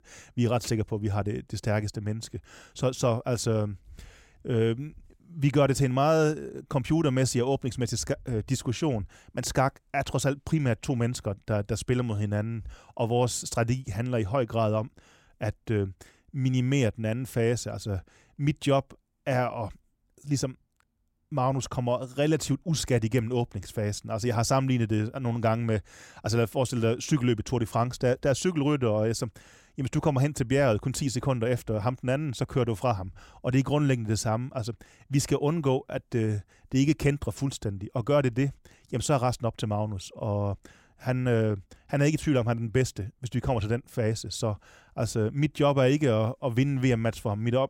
vi er ret sikre på, at vi har det, det stærkeste menneske. Så, så altså, øh, vi gør det til en meget computermæssig og åbningsmæssig skak, øh, diskussion, men skak er trods alt primært to mennesker, der, der spiller mod hinanden, og vores strategi handler i høj grad om, at øh, minimere den anden fase. Altså, mit job er at, ligesom Magnus kommer relativt uskadt igennem åbningsfasen. Altså, jeg har sammenlignet det nogle gange med, altså lad os forestille dig i Tour de France. Der, der er cykelrytter, og så, jamen, hvis du kommer hen til bjerget kun 10 sekunder efter ham den anden, så kører du fra ham. Og det er grundlæggende det samme. Altså, vi skal undgå, at øh, det ikke kæntrer fuldstændig. Og gør det det, jamen, så er resten op til Magnus. Og han, øh, han er ikke i tvivl om, at han er den bedste, hvis vi kommer til den fase. Så, altså, mit job er ikke at, at vinde ved vm for ham. Mit op-